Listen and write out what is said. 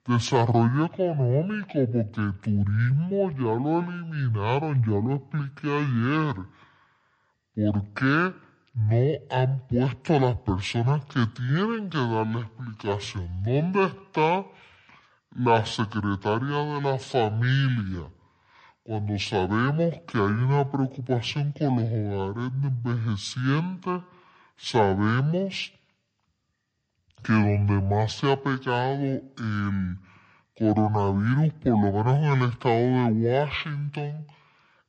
desarrollo económico porque turismo ya lo eliminaron, ya lo expliqué ayer. ¿Por qué no han puesto a las personas que tienen que dar la explicación? ¿Dónde está la secretaria de la familia? Cuando sabemos que hay una preocupación con los hogares de envejecientes, sabemos que donde más se ha pecado el coronavirus, por lo menos en el estado de Washington,